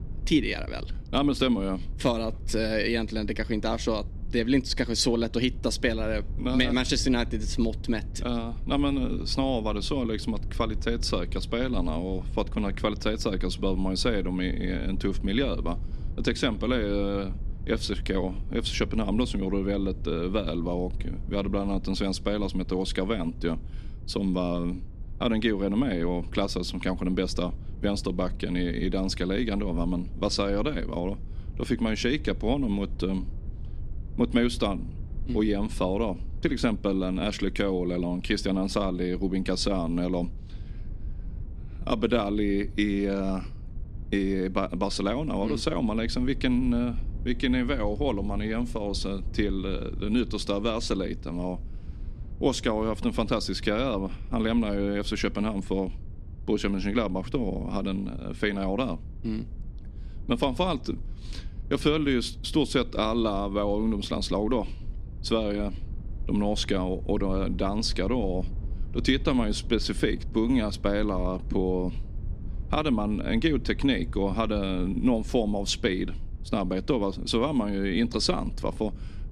tidigare väl? Ja men det stämmer ju. Ja. För att eh, egentligen det kanske inte är så att det är väl inte så, kanske så lätt att hitta spelare nej. med Manchester Uniteds mått mätt. Ja nej, men snarare var det så liksom, att kvalitetssäkra spelarna och för att kunna kvalitetssäkra så behöver man ju se dem i, i en tuff miljö. Va? Ett exempel är FCK, FC Köpenhamn då, som gjorde det väldigt uh, väl vi hade bland annat en svensk spelare som hette Oskar Wendt ja, som var, hade en god renommé och klassades som kanske den bästa vänsterbacken i, i danska ligan då va men vad säger det va då, då fick man ju kika på honom mot, uh, mot motstånd och jämföra mm. då till exempel en Ashley Cole eller en Christian Nansal i Rubin eller Abedal i, i, uh, i Barcelona och då mm. såg man liksom vilken uh, vilken nivå håller man i jämförelse till den yttersta världseliten? Oskar har ju haft en fantastisk karriär. Han lämnade ju FC Köpenhamn för Brorsa Mönchenglabach och hade en fina år där. Mm. Men framförallt, jag följde ju stort sett alla våra ungdomslandslag då. Sverige, de norska och de danska då. Och då tittar man ju specifikt på unga spelare. På, hade man en god teknik och hade någon form av speed? snabbhet då va? så var man ju intressant. Va? För